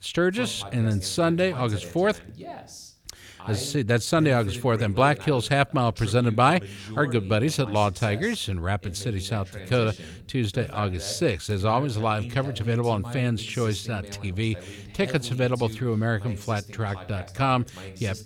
Sturgis, and then Sunday, August 4th. As, that's Sunday, August 4th, and Black Hills Half Mile presented by our good buddies at Law Tigers in Rapid City, South Dakota, Tuesday, August 6th. As always, live coverage available on FansChoice.tv. Tickets available through AmericanFlatTrack.com. If you have